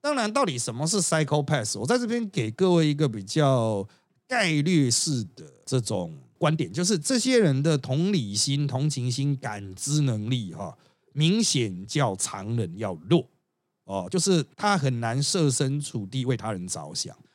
当然，到底什么是 psychopath？我在这边给各位一个比较概率式的这种观点，就是这些人的同理心、同情心、感知能力哈、哦，明显较常人要弱哦，就是他很难设身处地为他人着想。